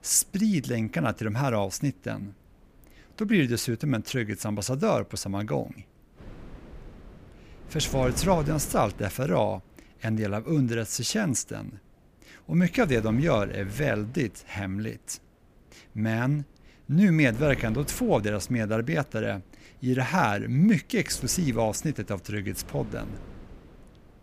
sprid länkarna till de här avsnitten. Då blir du dessutom en trygghetsambassadör på samma gång. Försvarets radioanstalt, FRA, är en del av underrättelsetjänsten. Mycket av det de gör är väldigt hemligt. Men nu medverkar ändå två av deras medarbetare i det här mycket exklusiva avsnittet av Trygghetspodden.